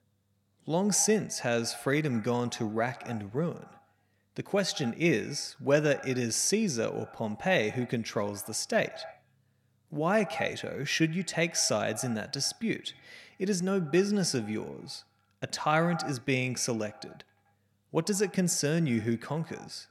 Long since has freedom gone to rack and ruin. The question is whether it is Caesar or Pompey who controls the state. Why, Cato, should you take sides in that dispute? It is no business of yours. A tyrant is being selected. What does it concern you who conquers?